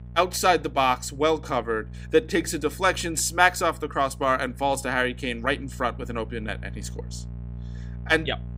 Outside the box, well covered, that takes a deflection, smacks off the crossbar, and falls to Harry Kane right in front with an opium net, and he scores. And yep.